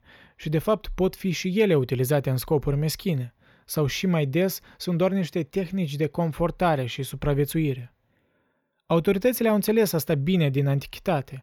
și de fapt pot fi și ele utilizate în scopuri meschine, sau și mai des sunt doar niște tehnici de confortare și supraviețuire. Autoritățile au înțeles asta bine din antichitate,